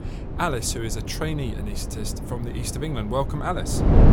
alice who is a trainee anaesthetist from the east of england welcome alice